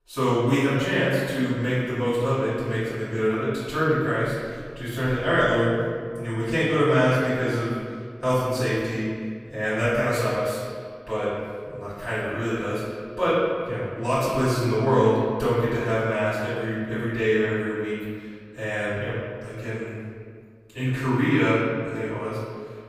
So we have a chance to make the most of it. To make something good out of it. To turn to Christ. To turn to. All right, Lord you know we can't go to mass because of health and safety and that kind of sucks but well not kind of it really does but you know lots of places in the world don't get to have mass every every day or every week and you know like in in Korea i think it was